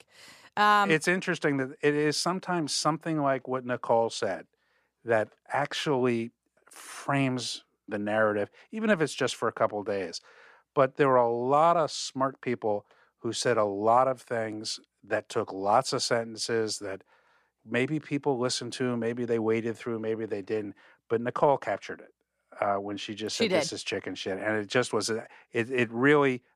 um, it's interesting that it is sometimes something like what nicole said that actually frames the narrative even if it's just for a couple of days but there were a lot of smart people who said a lot of things that took lots of sentences that maybe people listened to, maybe they waded through, maybe they didn't. But Nicole captured it uh, when she just she said, did. This is chicken shit. And it just was, a, it, it really,